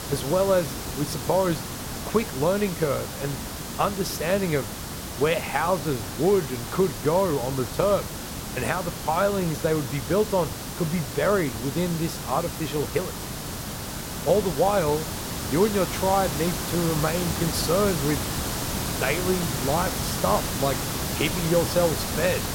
as well as, we suppose, a quick learning curve and understanding of where houses would and could go on the turf, and how the pilings they would be built on could be buried within this artificial hillock. All the while, you and your tribe need to remain concerned with daily life stuff like keeping yourselves fed.